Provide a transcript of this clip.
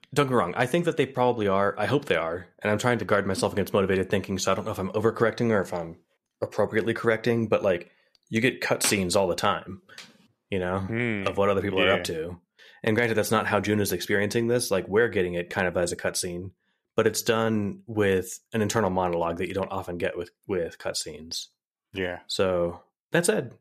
don't get me wrong. I think that they probably are. I hope they are. And I'm trying to guard myself against motivated thinking, so I don't know if I'm overcorrecting or if I'm appropriately correcting. But like, you get cut scenes all the time. You know, hmm. of what other people yeah. are up to. And granted that's not how June is experiencing this, like we're getting it kind of as a cutscene, but it's done with an internal monologue that you don't often get with with cutscenes. Yeah. So that said,